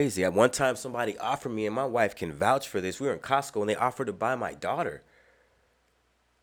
At one time, somebody offered me, and my wife can vouch for this. We were in Costco, and they offered to buy my daughter.